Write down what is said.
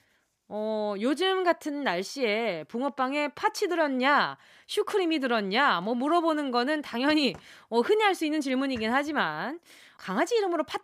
어~ 요즘 같은 날씨에 붕어빵에 팥이 들었냐 슈크림이 들었냐 뭐~ 물어보는 거는 당연히 어, 흔히 할수 있는 질문이긴 하지만 강아지 이름으로 팥